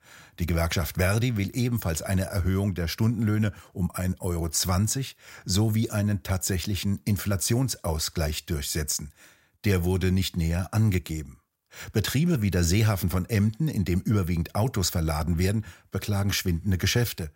Die Gewerkschaft Verdi will ebenfalls eine Erhöhung der Stundenlöhne um 1,20 Euro sowie einen tatsächlichen Inflationsausgleich durchsetzen. Der wurde nicht näher angegeben. Betriebe wie der Seehafen von Emden, in dem überwiegend Autos verladen werden, beklagen schwindende Geschäfte,